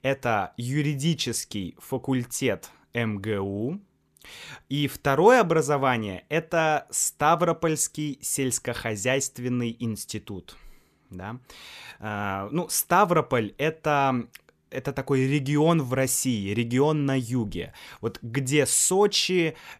это юридический факультет МГУ. И второе образование – это Ставропольский сельскохозяйственный институт. Да? Ну, Ставрополь – это... Это такой регион в России, регион на юге. Вот где Сочи,